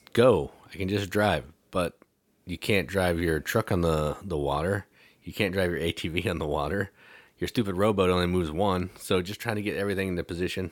go, I can just drive, but you can't drive your truck on the, the water. You can't drive your ATV on the water. Your stupid rowboat only moves one. So just trying to get everything into position